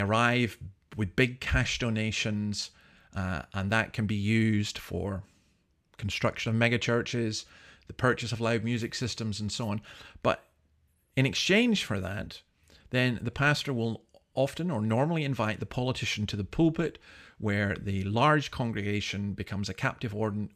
arrive with big cash donations uh, and that can be used for construction of mega churches, the purchase of loud music systems, and so on. But in exchange for that, then the pastor will often or normally invite the politician to the pulpit where the large congregation becomes a captive